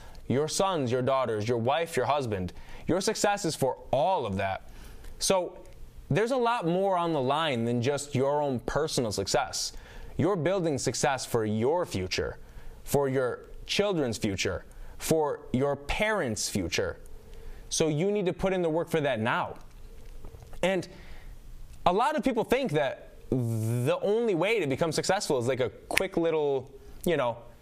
your sons, your daughters, your wife, your husband. Your success is for all of that. So there's a lot more on the line than just your own personal success. You're building success for your future, for your children's future. For your parents' future. So, you need to put in the work for that now. And a lot of people think that the only way to become successful is like a quick little, you know,